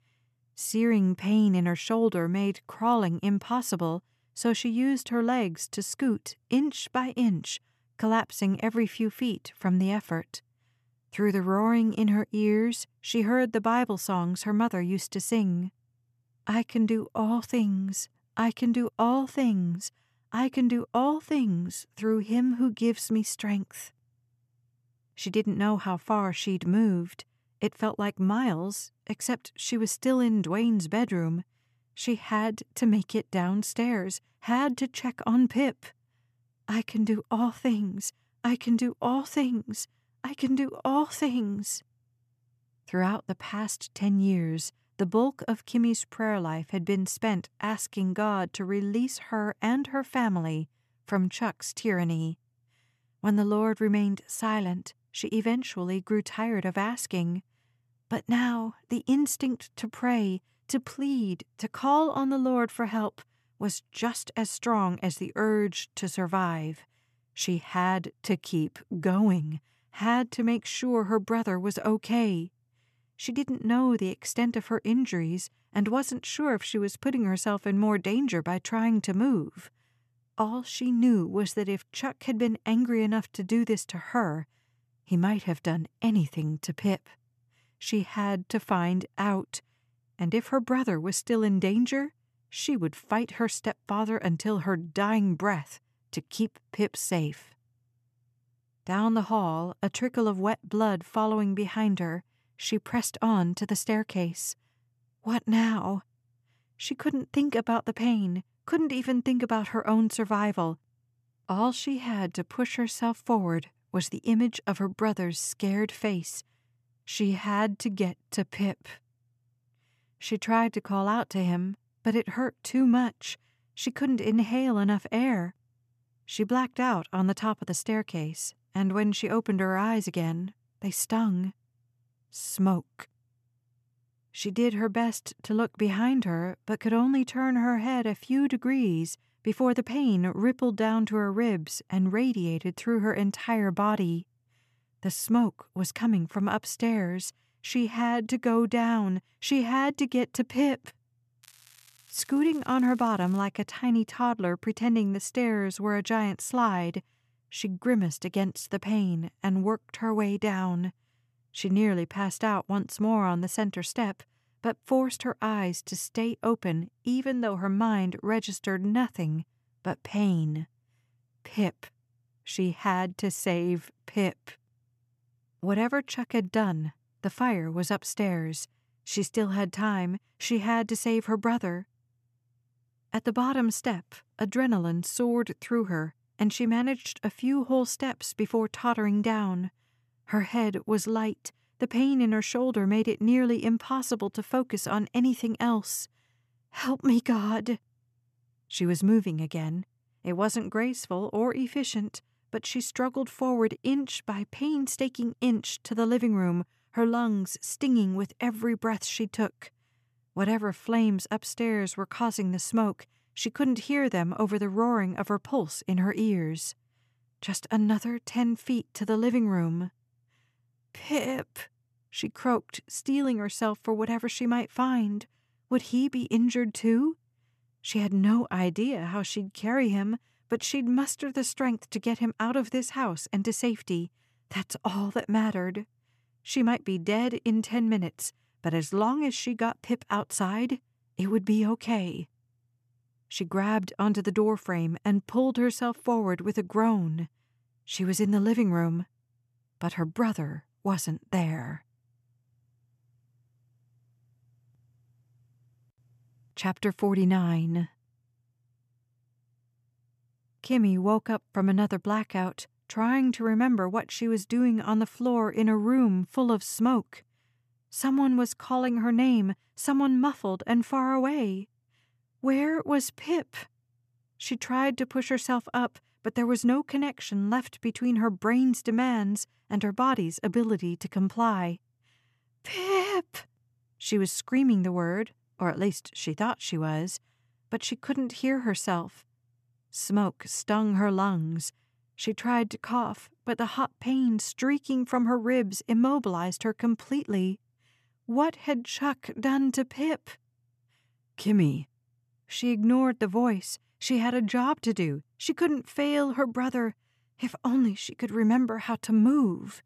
Searing pain in her shoulder made crawling impossible, so she used her legs to scoot inch by inch, collapsing every few feet from the effort. Through the roaring in her ears she heard the Bible songs her mother used to sing: I can do all things, I can do all things, I can do all things through Him who gives me strength. She didn't know how far she'd moved it felt like miles except she was still in duane's bedroom she had to make it downstairs had to check on pip i can do all things i can do all things i can do all things. throughout the past ten years the bulk of kimmy's prayer life had been spent asking god to release her and her family from chuck's tyranny when the lord remained silent. She eventually grew tired of asking. But now the instinct to pray, to plead, to call on the Lord for help was just as strong as the urge to survive. She had to keep going, had to make sure her brother was OK. She didn't know the extent of her injuries and wasn't sure if she was putting herself in more danger by trying to move. All she knew was that if Chuck had been angry enough to do this to her, he might have done anything to Pip. She had to find out, and if her brother was still in danger, she would fight her stepfather until her dying breath to keep Pip safe. Down the hall, a trickle of wet blood following behind her, she pressed on to the staircase. What now? She couldn't think about the pain, couldn't even think about her own survival. All she had to push herself forward. Was the image of her brother's scared face. She had to get to Pip. She tried to call out to him, but it hurt too much. She couldn't inhale enough air. She blacked out on the top of the staircase, and when she opened her eyes again, they stung. Smoke. She did her best to look behind her, but could only turn her head a few degrees before the pain rippled down to her ribs and radiated through her entire body the smoke was coming from upstairs she had to go down she had to get to pip scooting on her bottom like a tiny toddler pretending the stairs were a giant slide she grimaced against the pain and worked her way down she nearly passed out once more on the center step but forced her eyes to stay open even though her mind registered nothing but pain pip she had to save pip whatever chuck had done the fire was upstairs she still had time she had to save her brother at the bottom step adrenaline soared through her and she managed a few whole steps before tottering down her head was light the pain in her shoulder made it nearly impossible to focus on anything else. Help me, God! She was moving again. It wasn't graceful or efficient, but she struggled forward inch by painstaking inch to the living room, her lungs stinging with every breath she took. Whatever flames upstairs were causing the smoke, she couldn't hear them over the roaring of her pulse in her ears. Just another ten feet to the living room. Pip! she croaked, steeling herself for whatever she might find. Would he be injured too? She had no idea how she'd carry him, but she'd muster the strength to get him out of this house and to safety. That's all that mattered. She might be dead in ten minutes, but as long as she got Pip outside, it would be okay. She grabbed onto the door frame and pulled herself forward with a groan. She was in the living room, but her brother, wasn't there. Chapter 49 Kimmy woke up from another blackout, trying to remember what she was doing on the floor in a room full of smoke. Someone was calling her name, someone muffled and far away. Where was Pip? She tried to push herself up. But there was no connection left between her brain's demands and her body's ability to comply. Pip! She was screaming the word, or at least she thought she was, but she couldn't hear herself. Smoke stung her lungs. She tried to cough, but the hot pain streaking from her ribs immobilized her completely. What had Chuck done to Pip? Kimmy! She ignored the voice. She had a job to do. She couldn't fail her brother. If only she could remember how to move.